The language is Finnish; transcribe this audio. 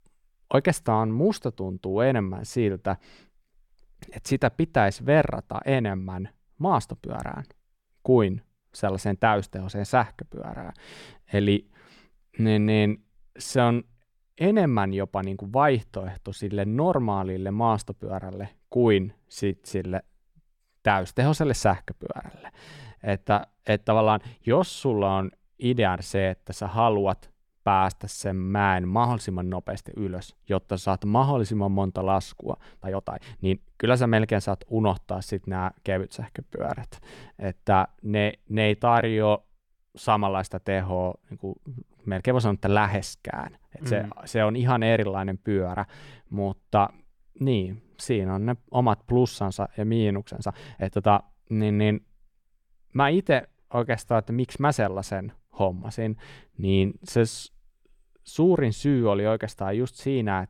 oikeastaan musta tuntuu enemmän siltä, että sitä pitäisi verrata enemmän maastopyörään kuin sellaiseen täystehoseen sähköpyörään, eli niin, niin, se on enemmän jopa niin kuin vaihtoehto sille normaalille maastopyörälle kuin sit sille täystehoselle sähköpyörälle. Että, että tavallaan, jos sulla on idea se, että sä haluat päästä sen mäen mahdollisimman nopeasti ylös, jotta saat mahdollisimman monta laskua tai jotain, niin Kyllä sä melkein saat unohtaa sitten nämä kevyt sähköpyörät. Että ne, ne ei tarjoa samanlaista tehoa, niin kuin melkein voi sanoa, että läheskään. Et mm-hmm. se, se on ihan erilainen pyörä, mutta niin, siinä on ne omat plussansa ja miinuksensa. Et, tota, niin, niin, mä itse oikeastaan, että miksi mä sellaisen hommasin, niin se suurin syy oli oikeastaan just siinä,